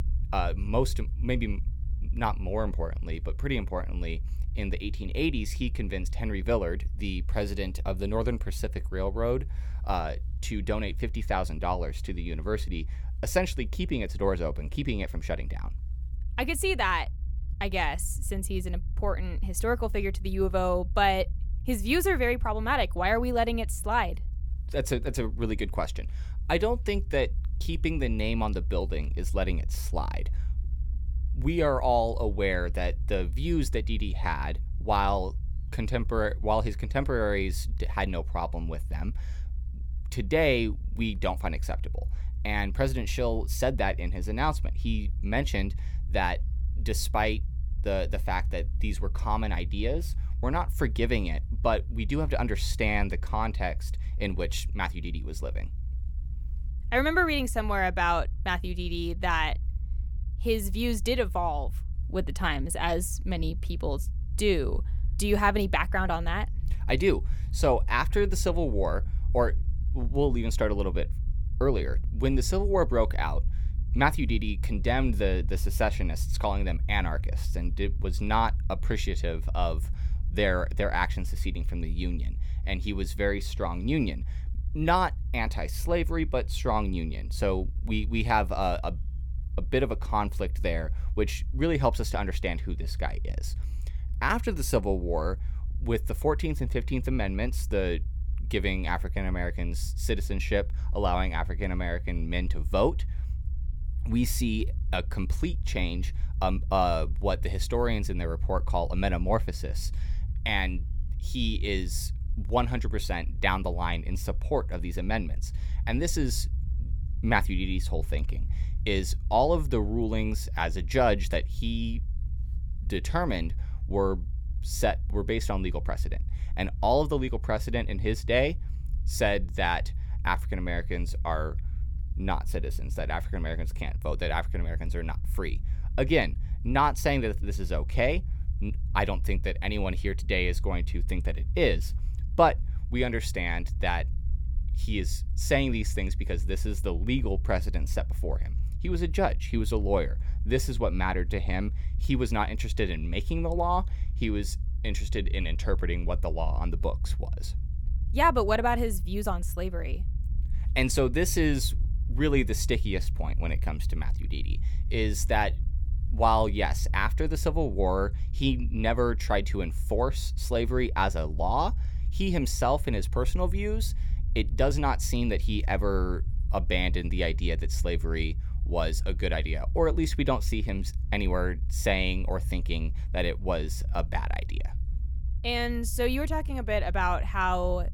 uh, most, maybe not more importantly, but pretty importantly, in the 1880s, he convinced Henry Villard, the president of the Northern Pacific Railroad, to uh, to donate fifty thousand dollars to the university, essentially keeping its doors open, keeping it from shutting down. I could see that, I guess, since he's an important historical figure to the U of O. But his views are very problematic. Why are we letting it slide? That's a that's a really good question. I don't think that keeping the name on the building is letting it slide. We are all aware that the views that Didi had, while contemporary, while his contemporaries had no problem with them. Today we don't find acceptable, and President Shill said that in his announcement. He mentioned that despite the the fact that these were common ideas, we're not forgiving it, but we do have to understand the context in which Matthew Dede was living. I remember reading somewhere about Matthew Dede that his views did evolve with the times, as many people's do. Do you have any background on that? I do. So after the Civil War, or We'll even start a little bit earlier when the Civil War broke out. Matthew Didi condemned the the secessionists, calling them anarchists, and did, was not appreciative of their their actions seceding from the Union. And he was very strong Union, not anti slavery, but strong Union. So we we have a, a a bit of a conflict there, which really helps us to understand who this guy is. After the Civil War, with the Fourteenth and Fifteenth Amendments, the Giving African Americans citizenship, allowing African American men to vote, we see a complete change. Um. What the historians in their report call a metamorphosis, and he is one hundred percent down the line in support of these amendments. And this is Matthew Dede's whole thinking: is all of the rulings as a judge that he determined were. Set were based on legal precedent, and all of the legal precedent in his day said that African Americans are not citizens, that African Americans can't vote, that African Americans are not free. Again, not saying that this is okay, I don't think that anyone here today is going to think that it is, but we understand that he is saying these things because this is the legal precedent set before him. He was a judge. He was a lawyer. This is what mattered to him. He was not interested in making the law. He was interested in interpreting what the law on the books was. Yeah, but what about his views on slavery? And so this is really the stickiest point when it comes to Matthew Deedy is that while, yes, after the Civil War, he never tried to enforce slavery as a law, he himself, in his personal views, it does not seem that he ever. Abandoned the idea that slavery was a good idea, or at least we don't see him anywhere saying or thinking that it was a bad idea. And so you were talking a bit about how